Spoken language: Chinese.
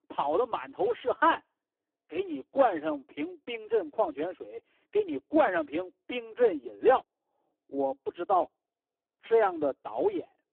跑得满头是汗。给你灌上瓶冰镇矿泉水，给你灌上瓶冰镇饮料。我不知道这样的导演